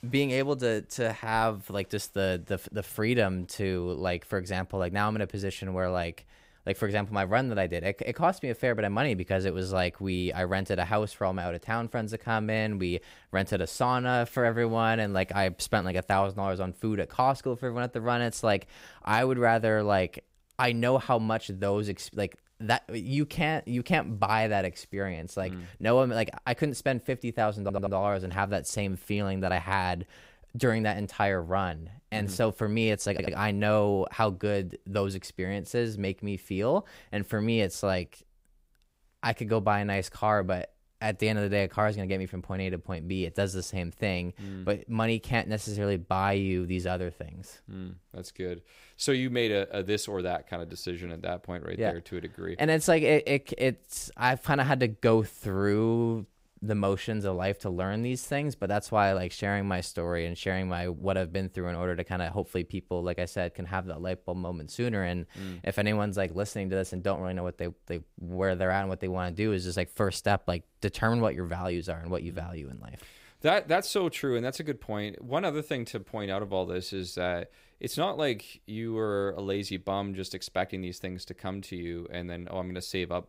being able to to have like just the the the freedom to like, for example, like now I'm in a position where like. Like for example, my run that I did, it, it cost me a fair bit of money because it was like we, I rented a house for all my out of town friends to come in. We rented a sauna for everyone. And like, I spent like $1,000 on food at Costco for everyone at the run. It's like, I would rather like, I know how much those, ex- like that you can't, you can't buy that experience. Like mm. no one, like I couldn't spend $50,000 and have that same feeling that I had during that entire run and mm-hmm. so for me it's like i know how good those experiences make me feel and for me it's like i could go buy a nice car but at the end of the day a car is going to get me from point a to point b it does the same thing mm. but money can't necessarily buy you these other things mm, that's good so you made a, a this or that kind of decision at that point right yeah. there to a degree and it's like it, it it's i've kind of had to go through the motions of life to learn these things, but that's why I like sharing my story and sharing my what I've been through in order to kind of hopefully people like I said can have that light bulb moment sooner and mm. if anyone's like listening to this and don't really know what they, they where they're at and what they want to do is just like first step like determine what your values are and what you mm. value in life. That that's so true and that's a good point. One other thing to point out of all this is that it's not like you were a lazy bum just expecting these things to come to you and then oh I'm gonna save up,